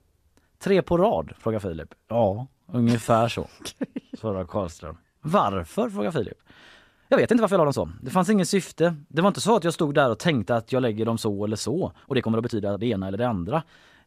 Tre på rad, frågar Filip. Ja, ungefär så, svarar Karlström. Varför, frågar Filip. Jag vet inte varför jag la dem så. Det fanns inget syfte. Det var inte så att jag stod där och tänkte att jag lägger dem så eller så. Och det kommer att betyda det ena eller det andra.